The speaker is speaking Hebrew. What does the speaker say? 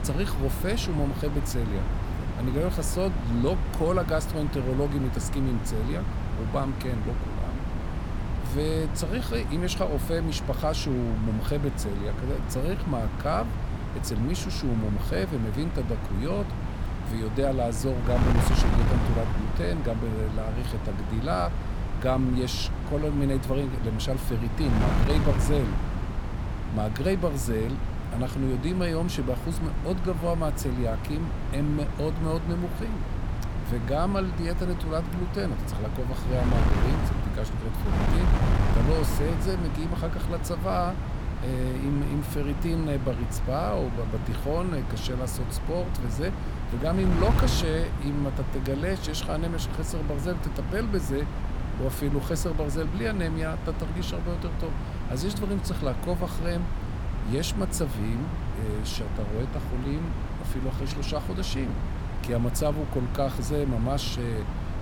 צריך רופא שהוא מומחה בצליאק. אבל... אני אגב לך סוד, לא כל הגסטרואנטרולוגים מתעסקים עם צליאק, רובם כן, לא כולם. וצריך, אם יש לך רופא משפחה שהוא מומחה בצליאק, צריך מעקב אצל מישהו שהוא מומחה ומבין את הדקויות ויודע לעזור גם בנושא של דיאטה נטולת גלוטן, גם ב- להעריך את הגדילה, גם יש כל מיני דברים, למשל פריטין, מהגרי ברזל. מהגרי ברזל, אנחנו יודעים היום שבאחוז מאוד גבוה מהצליאקים הם מאוד מאוד נמוכים. וגם על דיאטה נטולת גלוטן, אתה צריך לעקוב אחרי המאגרים, זו בדיקה שנקראת פריטין, אתה לא עושה את זה, מגיעים אחר כך לצבא עם, עם פריטין ברצפה או בתיכון, קשה לעשות ספורט וזה, וגם אם לא קשה, אם אתה תגלה שיש לך אנמיה של חסר ברזל, ותטפל בזה, או אפילו חסר ברזל בלי אנמיה, אתה תרגיש הרבה יותר טוב. אז יש דברים שצריך לעקוב אחריהם. יש מצבים שאתה רואה את החולים אפילו אחרי שלושה חודשים. כי המצב הוא כל כך זה, ממש